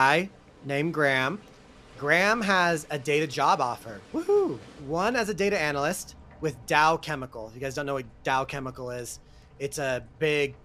named Graham. Graham has a data job offer. Woo One as a data analyst with Dow Chemical. If you guys don't know what Dow Chemical is, it's a big